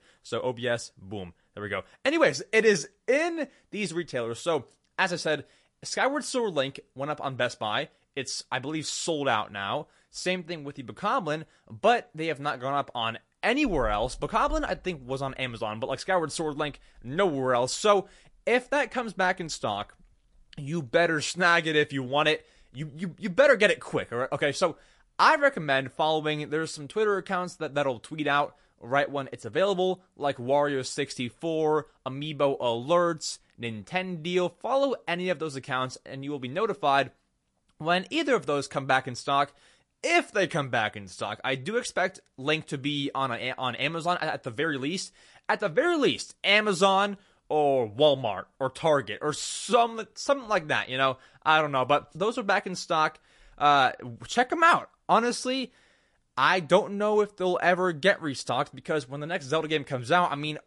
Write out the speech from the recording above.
So OBS, boom, there we go. Anyways, it is in these retailers. So, as I said, Skyward Sword Link went up on Best Buy. It's, I believe, sold out now. Same thing with the Bacoblin, but they have not gone up on anywhere else. Bacoblin, I think, was on Amazon, but like Skyward Sword Link, nowhere else. So if that comes back in stock, you better snag it if you want it. You you, you better get it quick. All right. Okay, so I recommend following. There's some Twitter accounts that, that'll tweet out right when it's available, like Wario64, Amiibo Alerts, Nintendo. Follow any of those accounts and you will be notified. When either of those come back in stock, if they come back in stock, I do expect Link to be on a, on Amazon at the very least. At the very least, Amazon or Walmart or Target or some something like that. You know, I don't know, but those are back in stock. Uh, check them out, honestly. I don't know if they'll ever get restocked because when the next Zelda game comes out, I mean,